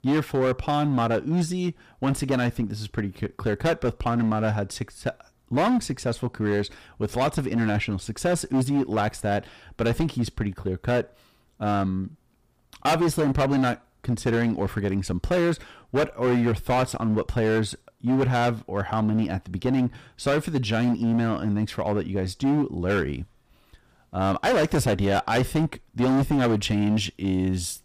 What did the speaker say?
Year four, pawn, Mata, Uzi. Once again, I think this is pretty clear cut. Both pawn and Mata had six long successful careers with lots of international success. Uzi lacks that, but I think he's pretty clear cut. Um, obviously, I'm probably not considering or forgetting some players. What are your thoughts on what players you would have or how many at the beginning? Sorry for the giant email and thanks for all that you guys do, Larry. Um, I like this idea. I think the only thing I would change is.